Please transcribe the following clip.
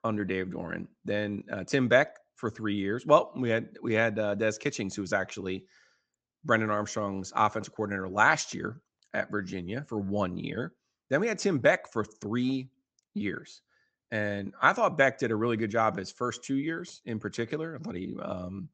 under Dave Doran. Then uh, Tim Beck for three years. Well, we had we had uh, Des Kitchings, who was actually Brendan Armstrong's offensive coordinator last year at Virginia for one year. Then we had Tim Beck for three years, and I thought Beck did a really good job his first two years in particular. I thought he um,